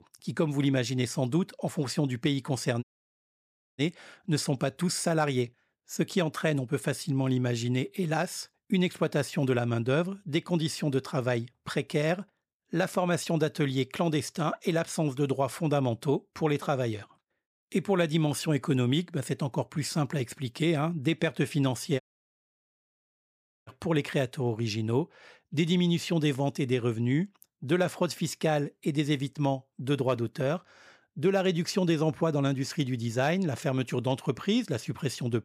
qui, comme vous l'imaginez sans doute, en fonction du pays concerné, ne sont pas tous salariés. Ce qui entraîne, on peut facilement l'imaginer, hélas, une exploitation de la main-d'œuvre, des conditions de travail précaires la formation d'ateliers clandestins et l'absence de droits fondamentaux pour les travailleurs. Et pour la dimension économique, ben c'est encore plus simple à expliquer hein des pertes financières pour les créateurs originaux, des diminutions des ventes et des revenus, de la fraude fiscale et des évitements de droits d'auteur, de la réduction des emplois dans l'industrie du design, la fermeture d'entreprises, la suppression de